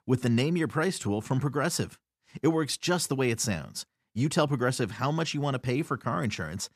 with the Name Your Price tool from Progressive. It works just the way it sounds. You tell Progressive how much you want to pay for car insurance,